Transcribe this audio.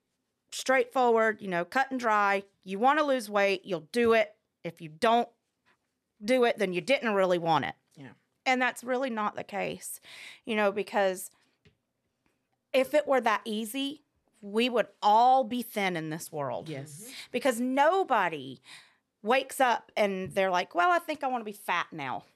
Straightforward, you know, cut and dry. You want to lose weight, you'll do it. If you don't do it, then you didn't really want it. Yeah. And that's really not the case, you know, because if it were that easy, we would all be thin in this world. Yes. Because nobody wakes up and they're like, well, I think I want to be fat now.